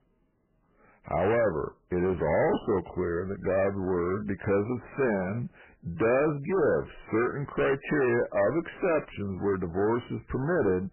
However, it is also clear that God's Word, because of sin, does give certain criteria of exceptions where divorce is permitted,